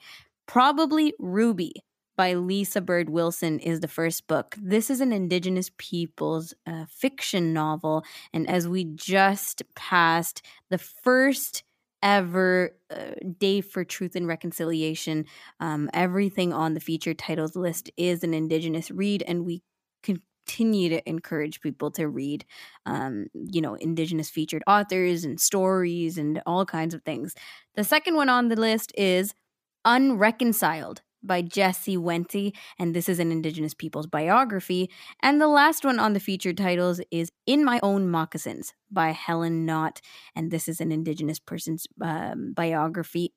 Probably Ruby by Lisa Bird Wilson is the first book. This is an Indigenous peoples uh, fiction novel. And as we just passed the first... Ever, uh, day for truth and reconciliation. Um, Everything on the featured titles list is an Indigenous read, and we continue to encourage people to read, um, you know, Indigenous featured authors and stories and all kinds of things. The second one on the list is Unreconciled by Jesse Wente, and this is an Indigenous people's biography. And the last one on the featured titles is in My Own Moccasins by Helen Knott. And this is an indigenous person's um, biography